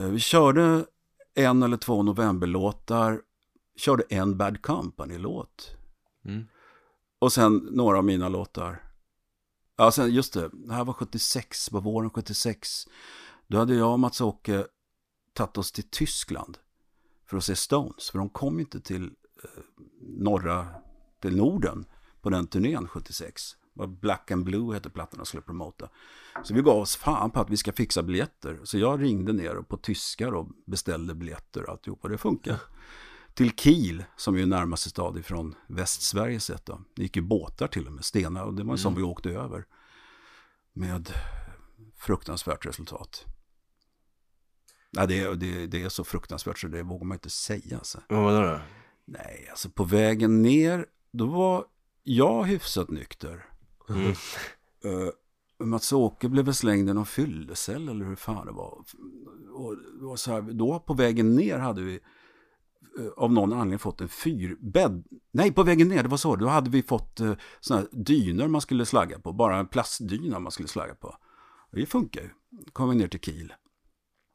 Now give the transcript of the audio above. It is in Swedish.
eh, vi körde. En eller två novemberlåtar, körde en Bad Company-låt. Mm. Och sen några av mina låtar. Ja, sen Just det, det här var 76, var våren 76. Då hade jag och Mats-Åke tagit oss till Tyskland för att se Stones. För de kom inte till, norra, till Norden på den turnén 76. Black and Blue hette plattorna, skulle promota. Så vi gav oss fan på att vi ska fixa biljetter. Så jag ringde ner på tyska då och beställde biljetter att Det funkade. Till Kiel, som är ju är närmaste stad ifrån Västsverige Det gick ju båtar till och med, Stena Och det var ju som som mm. vi åkte över. Med fruktansvärt resultat. Nej det är, det, är, det är så fruktansvärt så det vågar man inte säga. Vad alltså. var ja, det då? Nej, alltså på vägen ner, då var jag hyfsat nykter. Mm. Mm. Uh, mats Åker blev väl slängd i någon fyllecell eller hur det var. Och, och så här, då på vägen ner hade vi uh, av någon anledning fått en fyrbädd. Nej, på vägen ner, det var så. Då hade vi fått uh, såna här dynor man skulle slagga på. Bara en plastdyna man skulle slagga på. Det funkar ju. Då kom vi ner till Kiel.